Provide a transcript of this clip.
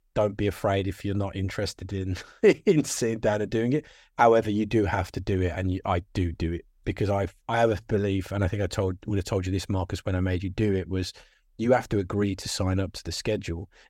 don't be afraid if you're not interested in in sitting down and doing it. However, you do have to do it, and you, I do do it because I I have a belief, and I think I told would have told you this, Marcus, when I made you do it was you have to agree to sign up to the schedule,